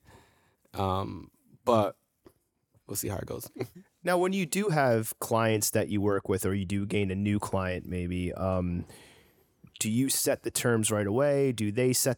um, but we'll see how it goes Now, when you do have clients that you work with, or you do gain a new client, maybe um, do you set the terms right away? Do they set